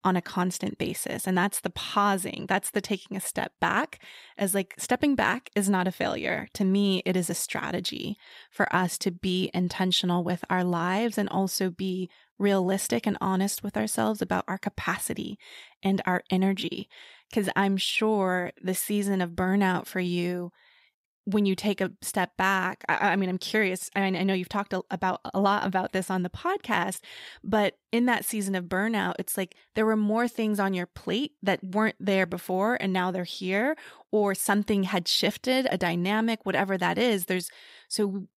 on a constant basis. And that's the pausing, that's the taking a step back, as like stepping back is not a failure. To me, it is a strategy for us to be intentional with our lives and also be realistic and honest with ourselves about our capacity and our energy. Cause I'm sure the season of burnout for you. When you take a step back, I, I mean, I'm curious. And I know you've talked a, about a lot about this on the podcast, but in that season of burnout, it's like there were more things on your plate that weren't there before. And now they're here or something had shifted a dynamic, whatever that is. There's so